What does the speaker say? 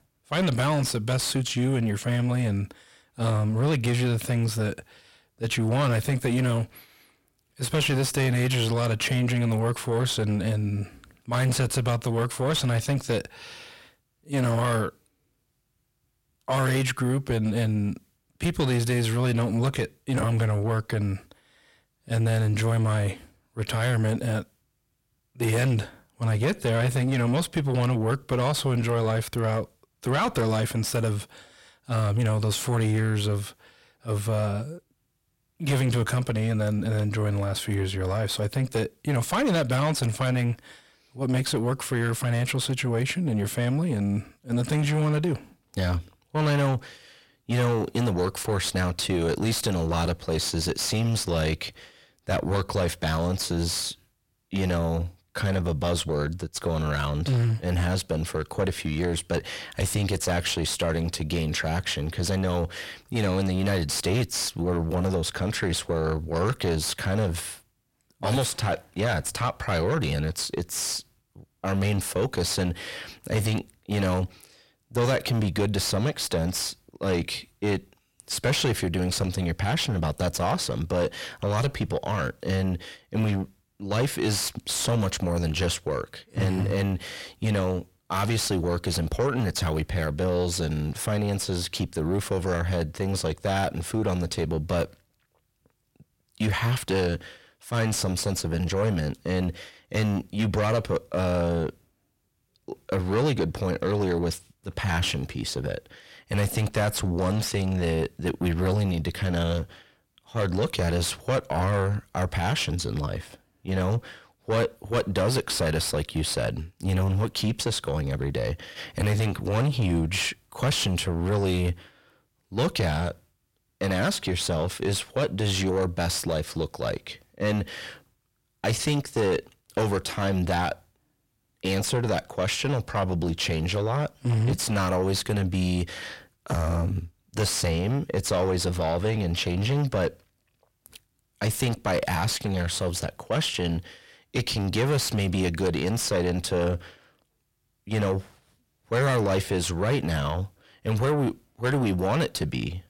find the balance that best suits you and your family and. Um, really gives you the things that that you want. I think that you know, especially this day and age, there's a lot of changing in the workforce and and mindsets about the workforce and I think that you know our our age group and and people these days really don't look at you know I'm gonna work and and then enjoy my retirement at the end when I get there. I think you know most people want to work but also enjoy life throughout throughout their life instead of. Um, you know those forty years of, of uh, giving to a company and then and then enjoying the last few years of your life. So I think that you know finding that balance and finding what makes it work for your financial situation and your family and and the things you want to do. Yeah. Well, and I know, you know, in the workforce now too, at least in a lot of places, it seems like that work life balance is, you know. Kind of a buzzword that's going around mm-hmm. and has been for quite a few years, but I think it's actually starting to gain traction because I know, you know, in the United States, we're one of those countries where work is kind of nice. almost top, yeah, it's top priority and it's it's our main focus. And I think you know, though that can be good to some extent, like it, especially if you're doing something you're passionate about, that's awesome. But a lot of people aren't, and and we life is so much more than just work. And, mm-hmm. and, you know, obviously work is important. It's how we pay our bills and finances, keep the roof over our head, things like that and food on the table. But you have to find some sense of enjoyment and, and you brought up a, a, a really good point earlier with the passion piece of it. And I think that's one thing that, that we really need to kind of hard look at is what are our passions in life? You know what what does excite us, like you said, you know, and what keeps us going every day. And I think one huge question to really look at and ask yourself is, what does your best life look like? And I think that over time, that answer to that question will probably change a lot. Mm-hmm. It's not always going to be um, the same. It's always evolving and changing, but. I think by asking ourselves that question, it can give us maybe a good insight into, you know, where our life is right now and where we, where do we want it to be?